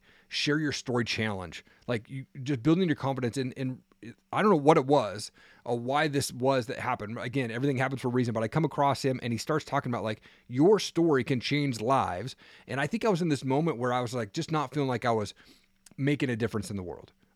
share your story challenge like you just building your confidence and in, in, i don't know what it was uh, why this was that happened again everything happens for a reason but i come across him and he starts talking about like your story can change lives and i think i was in this moment where i was like just not feeling like i was making a difference in the world